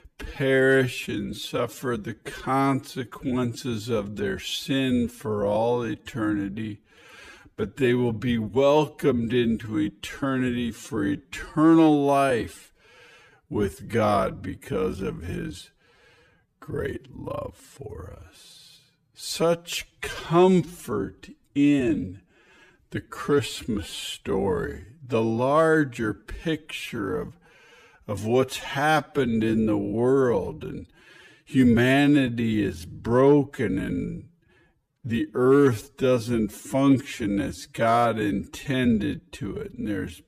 perish and suffer the consequences of their sin for all eternity but they will be welcomed into eternity for eternal life with god because of his great love for us such comfort in the christmas story the larger picture of of what's happened in the world and humanity is broken and the earth doesn't function as god intended to it and there's